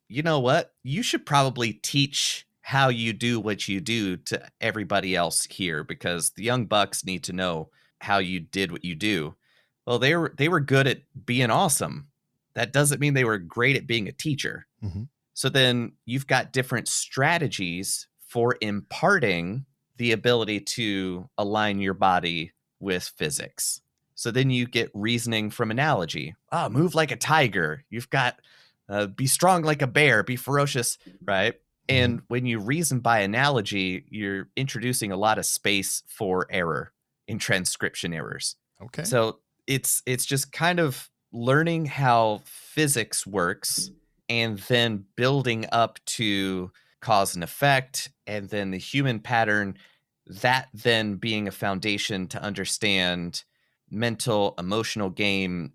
you know what? You should probably teach how you do what you do to everybody else here because the young bucks need to know how you did what you do well they were they were good at being awesome that doesn't mean they were great at being a teacher mm-hmm. so then you've got different strategies for imparting the ability to align your body with physics so then you get reasoning from analogy oh, move like a tiger you've got uh, be strong like a bear be ferocious right and when you reason by analogy you're introducing a lot of space for error in transcription errors okay so it's it's just kind of learning how physics works and then building up to cause and effect and then the human pattern that then being a foundation to understand mental emotional game